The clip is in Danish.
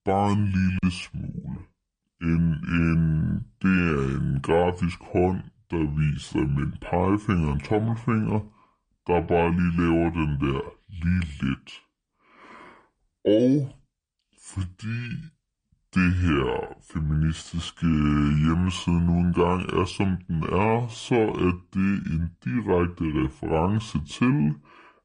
bare en lille smule. En, en, det er en grafisk hånd, der viser at med en pegefinger og en tommelfinger, der bare lige laver den der lige lidt. Og fordi det her feministiske hjemmeside nu engang er, som den er, så er det en direkte reference til,